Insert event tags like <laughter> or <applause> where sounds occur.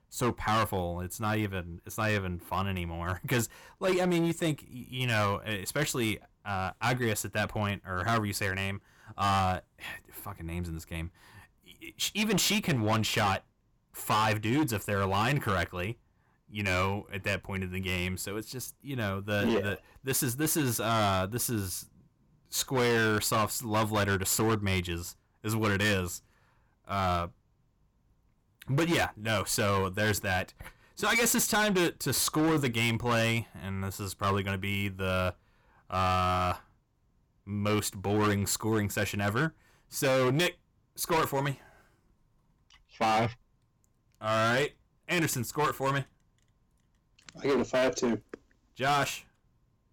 so powerful it's not even it's not even fun anymore because <laughs> like i mean you think you know especially uh, agrius at that point or however you say her name uh fucking names in this game even she can one shot five dudes if they're aligned correctly you know at that point in the game so it's just you know the, yeah. the this is this is uh this is square soft's love letter to sword mages is what it is uh but yeah no so there's that so i guess it's time to to score the gameplay and this is probably going to be the uh most boring scoring session ever so nick score it for me 5 all right anderson score it for me I give it a five two. Josh,